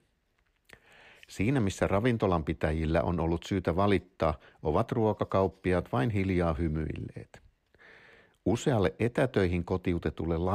Siinä, missä ravintolan pitäjillä on ollut syytä valittaa, ovat ruokakauppiaat vain hiljaa hymyilleet. Usealle etätöihin kotiutetulle